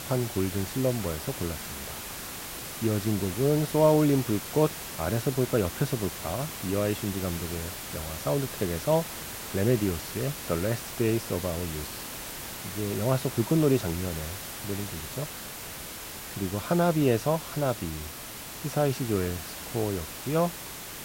골든 슬럼버에서 골랐습니다. 이어진 곡은 소아올린 불꽃, 아래서 볼까 옆에서 볼까 이와이 슌지 감독의 영화 사운드트랙에서 레메디오스의 더 레스트 데이즈 오브 어 유스. 이게 영화 속 불꽃놀이 장면에 흐르는 곡이죠. 그리고 하나비에서 하나비. 한아비, 히사이시 조의 스코어였고요.